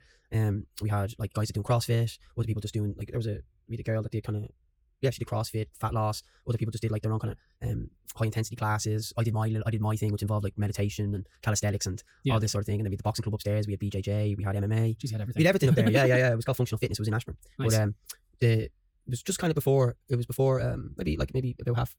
Um. We had like guys that were doing crossfit. Other people just doing like there was a we had a girl that did kind of yeah, she did crossfit, fat loss, other people just did like their own kind of um high intensity classes. I did my little I did my thing, which involved like meditation and calisthenics and yeah. all this sort of thing. And then we had the boxing club upstairs, we had B J J, we had MMA. Jeez, you had everything. We had everything up there, yeah, yeah, yeah. It was called functional fitness. It was in Ashburn. Nice. But um, the, it was just kind of before it was before um maybe like maybe about half